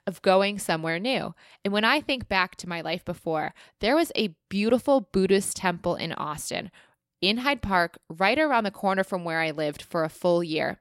of going somewhere new and when i think back to my life before there was a beautiful buddhist temple in austin in hyde park right around the corner from where i lived for a full year